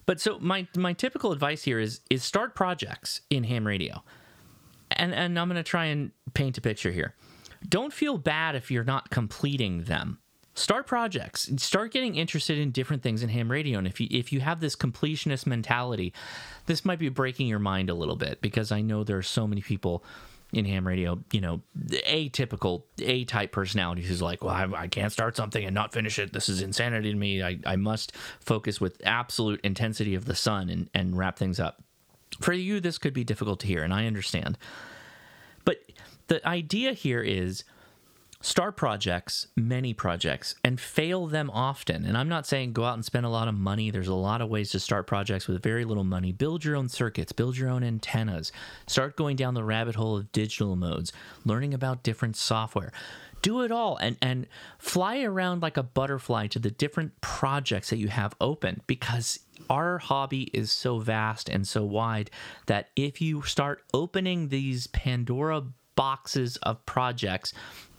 But so my my typical advice here is is start projects in ham radio, and and I'm going to try and paint a picture here. Don't feel bad if you're not completing them. Start projects. Start getting interested in different things in ham radio. And if you if you have this completionist mentality, this might be breaking your mind a little bit because I know there are so many people in ham radio you know atypical, a type personality who's like well I, I can't start something and not finish it this is insanity to me i i must focus with absolute intensity of the sun and and wrap things up for you this could be difficult to hear and i understand but the idea here is start projects many projects and fail them often and i'm not saying go out and spend a lot of money there's a lot of ways to start projects with very little money build your own circuits build your own antennas Start going down the rabbit hole of digital modes, learning about different software. Do it all and, and fly around like a butterfly to the different projects that you have open because our hobby is so vast and so wide that if you start opening these Pandora boxes of projects,